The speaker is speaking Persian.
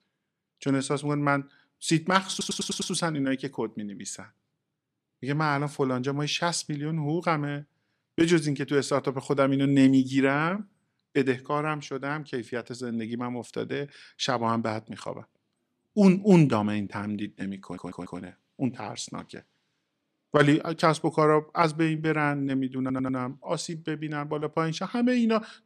چون احساس میکنه من سیت مخصوصا اینایی که کد مینویسن میگه من الان فلانجا جا 60 میلیون حقوقمه بجز جز اینکه تو استارتاپ خودم اینو نمیگیرم بدهکارم شدم کیفیت زندگی من افتاده شبا هم بهت میخوابم اون اون دامه این تمدید نمیکنه اون ترسناکه ولی کسب و کارا از بین برن نمیدونم آسیب ببینن بالا پایین همه اینا